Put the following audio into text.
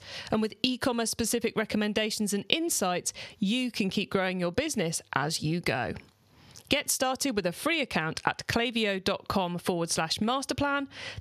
And with e commerce specific recommendations and insights, you can keep growing your business as you go. Get started with a free account at clavio.com forward slash masterplan.